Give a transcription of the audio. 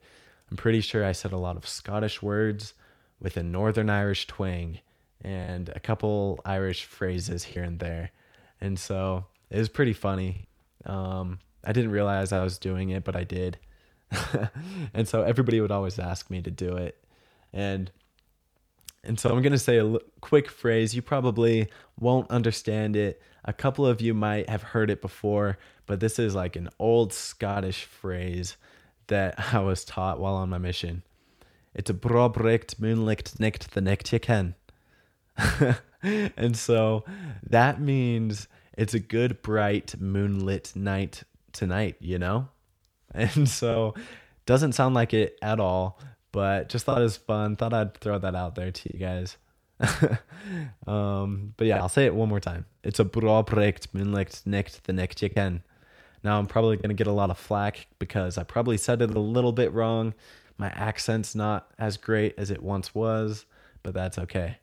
I'm pretty sure I said a lot of Scottish words with a Northern Irish twang and a couple Irish phrases here and there. And so it was pretty funny. Um, I didn't realize I was doing it, but I did. and so everybody would always ask me to do it. And and so I'm gonna say a l- quick phrase. You probably won't understand it. A couple of you might have heard it before, but this is like an old Scottish phrase that I was taught while on my mission. It's a brabrigt, moonlicht nicked the neck you can. and so that means it's a good, bright, moonlit night tonight. You know, and so doesn't sound like it at all. But just thought it was fun, thought I'd throw that out there to you guys, um, but yeah, I'll say it one more time. It's a brarecht minnick the next you can now, I'm probably gonna get a lot of flack because I probably said it a little bit wrong. My accent's not as great as it once was, but that's okay